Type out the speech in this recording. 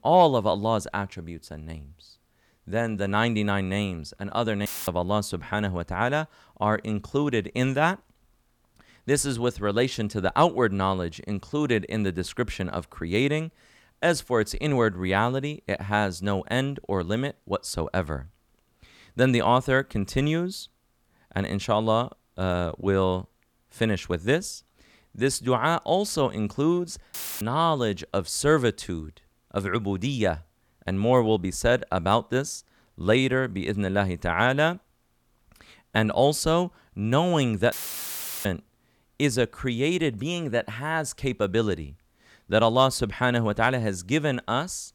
all of Allah's attributes and names. Then the ninety-nine names and other names of Allah Subhanahu wa Taala are included in that. This is with relation to the outward knowledge included in the description of creating. As for its inward reality, it has no end or limit whatsoever. Then the author continues, and inshallah uh, will finish with this. This du'a also includes knowledge of servitude of ubudiyyah and more will be said about this later, bi idhnillahi taala. And also knowing that servant is a created being that has capability that Allah Subhanahu wa ta'ala has given us